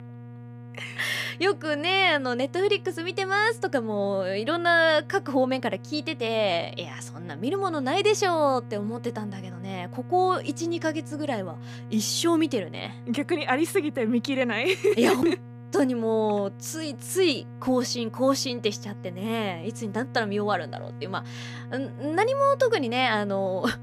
よくねあのネットフリックス見てますとかもいろんな各方面から聞いてていやそんな見るものないでしょうって思ってたんだけどねここ12ヶ月ぐらいは一生見てるね逆にありすぎて見切れない いや本当にもうついつい更新更新ってしちゃってねいつになったら見終わるんだろうっていうまあ何も特にねあの